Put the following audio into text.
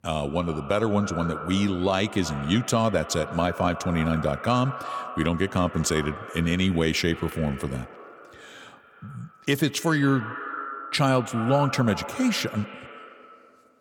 Uh, one of the better ones, one that we like, is in Utah. That's at my529.com. We don't get compensated in any way, shape, or form for that. If it's for your child's long-term education,